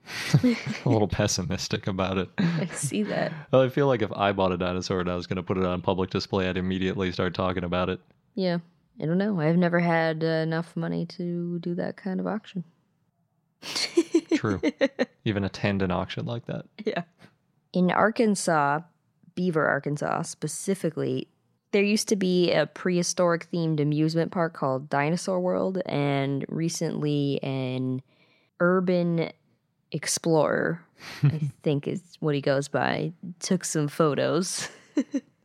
a little pessimistic about it i see that well, i feel like if i bought a dinosaur and i was going to put it on public display i'd immediately start talking about it yeah i don't know i've never had uh, enough money to do that kind of auction True. Even attend an auction like that. Yeah. In Arkansas, Beaver, Arkansas specifically, there used to be a prehistoric themed amusement park called Dinosaur World. And recently, an urban explorer, I think is what he goes by, took some photos.